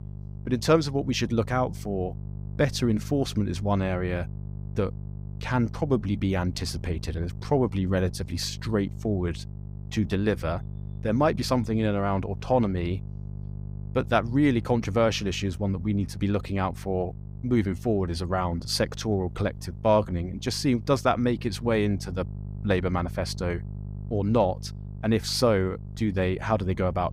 but in terms of what we should look out for, better enforcement is one area that can probably be anticipated and is probably relatively straightforward to deliver. there might be something in and around autonomy, but that really controversial issue is one that we need to be looking out for moving forward is around sectoral collective bargaining. and just seeing, does that make its way into the labour manifesto or not? And if so, do they, how do they go